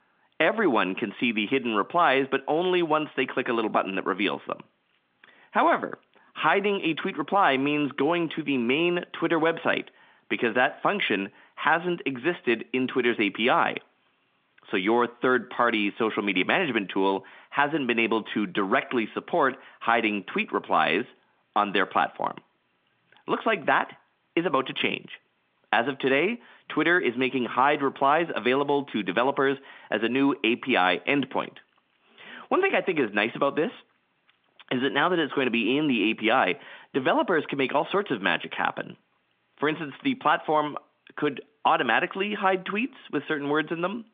Everyone can see the hidden replies, but only once they click a little button that reveals them. However, hiding a tweet reply means going to the main Twitter website because that function hasn't existed in Twitter's API. So your third party social media management tool hasn't been able to directly support hiding tweet replies on their platform. Looks like that is about to change. As of today, Twitter is making hide replies available to developers as a new API endpoint. One thing I think is nice about this is that now that it's going to be in the API, developers can make all sorts of magic happen. For instance, the platform could automatically hide tweets with certain words in them